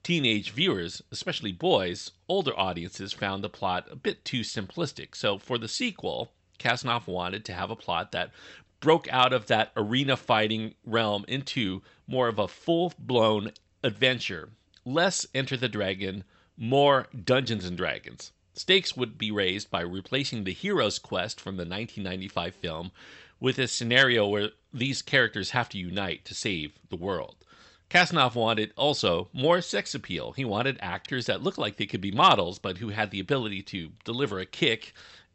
teenage viewers, especially boys, older audiences found the plot a bit too simplistic. So for the sequel, Kasnov wanted to have a plot that broke out of that arena fighting realm into more of a full blown adventure. Less Enter the Dragon, more Dungeons and Dragons. Stakes would be raised by replacing the hero's quest from the 1995 film with a scenario where these characters have to unite to save the world. Kasanov wanted also more sex appeal. He wanted actors that looked like they could be models, but who had the ability to deliver a kick